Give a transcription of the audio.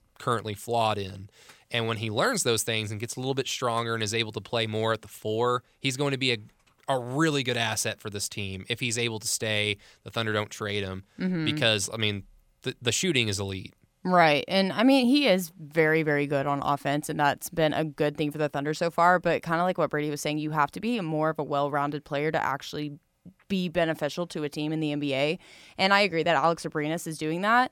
currently flawed in. And when he learns those things and gets a little bit stronger and is able to play more at the four, he's going to be a a really good asset for this team if he's able to stay. The Thunder don't trade him mm-hmm. because I mean the the shooting is elite, right? And I mean he is very very good on offense, and that's been a good thing for the Thunder so far. But kind of like what Brady was saying, you have to be more of a well rounded player to actually. Be beneficial to a team in the NBA. And I agree that Alex Abrinas is doing that.